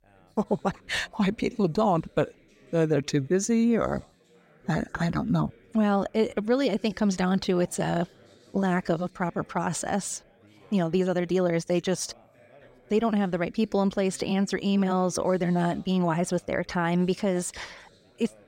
oh, why, why people don't. But they're too busy, or I, I don't know. Well, it really I think comes down to it's a lack of a proper process. You know, these other dealers, they just they don't have the right people in place to answer emails, or they're not being wise with their time because.